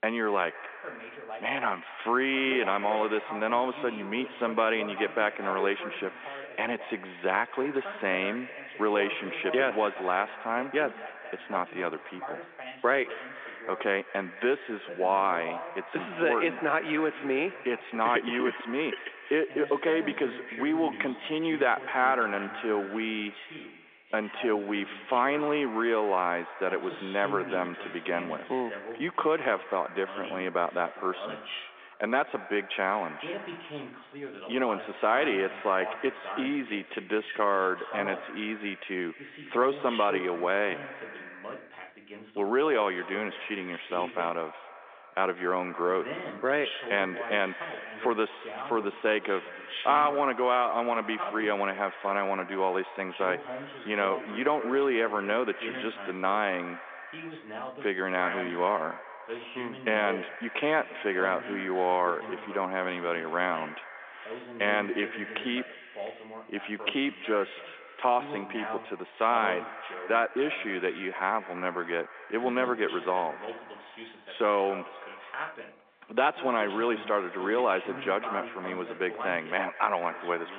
And you're like, man, I'm free, and I'm all of this. And then all of a sudden, you meet somebody, and you get back in a relationship, and it's exactly the same relationship yes. it was last time. Yes. It's not the other people. Right. Okay, and this is why it's this important. Is a, it's not you, it's me. It's not you, it's me. It, it, okay, because we will continue that pattern until we, until we finally realize that it was never them to begin with. Mm. You could have thought differently about that person, and that's a big challenge. You know, in society, it's like it's easy to discard and it's easy to throw somebody away. Well really all you're doing is cheating yourself out of out of your own growth. Right. And and for this for the sake of ah, I want to go out, I wanna be free, I wanna have fun, I wanna do all these things. I you know, you don't really ever know that you're just denying figuring out who you are. Mm. And you can't figure out who you are if you don't have anybody around. And if you keep if you keep just tossing people to the side that issue that you have will never get it will never get resolved. So that's when I really started to realize that judgment for me was a big thing. Man, I don't like the way this